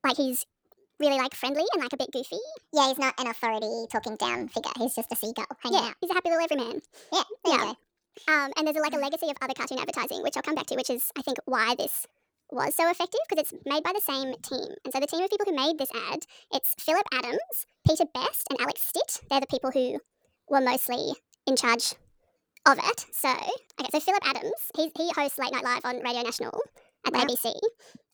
like he's really like friendly and like a bit goofy. Yeah, he's not an authority talking down figure. He's just a seagull hanging yeah, out. He's a happy little everyman. Yeah, there yeah. you go. Um, and there's a, like a legacy of other cartoon advertising which i'll come back to which is i think why this was so effective because it's made by the same team and so the team of people who made this ad it's philip adams peter best and alex stitt they're the people who were mostly in charge of it so okay so philip adams he's, he hosts late night live on radio national at the wow. abc